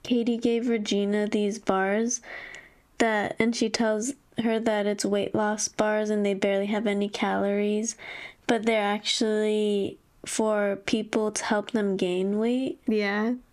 Katie gave Regina these bars that and she tells her that it's weight loss bars and they barely have any calories but they're actually for people to help them gain weight yeah